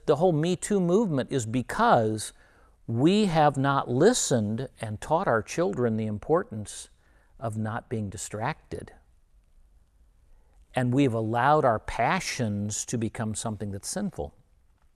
the whole me too movement is because we have not listened and taught our children the importance of not being distracted and we've allowed our passions to become something that's sinful